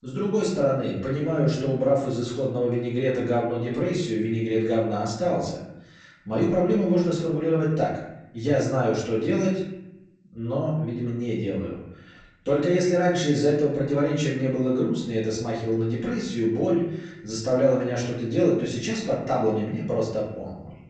С другой стороны, понимаю, что убрав из исходного винегрета говно депрессию, винегрет говна остался. Мою проблему можно сформулировать так. Я знаю, что делать, но, видимо, не делаю. Только если раньше из-за этого противоречия мне было грустно и это смахивало на депрессию, боль, заставляло меня что-то делать, то сейчас под таблами мне просто помой.